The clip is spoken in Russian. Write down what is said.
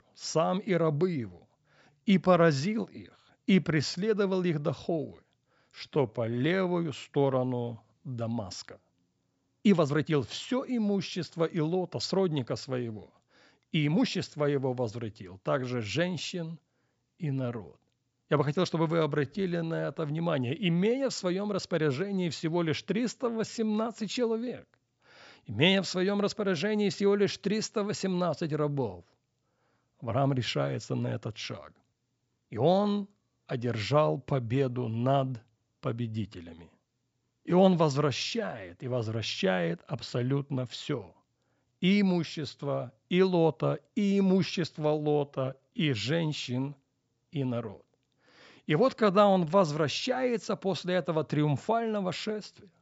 сам и рабы его, и поразил их, и преследовал их доховы, что по левую сторону Дамаска. И возвратил все имущество и лота сродника своего. И имущество его возвратил, также женщин и народ. Я бы хотел, чтобы вы обратили на это внимание. Имея в своем распоряжении всего лишь 318 человек, имея в своем распоряжении всего лишь 318 рабов, Врам решается на этот шаг. И он одержал победу над победителями. И Он возвращает и возвращает абсолютно все. И имущество, и лота, и имущество лота, и женщин, и народ. И вот когда Он возвращается после этого триумфального шествия,